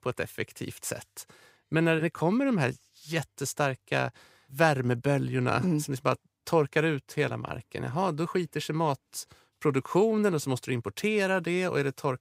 på ett effektivt sätt. Men när det kommer de här jättestarka värmeböljorna mm. som liksom bara torkar ut hela marken, jaha, då skiter sig mat produktionen, och så måste du importera det. och Är det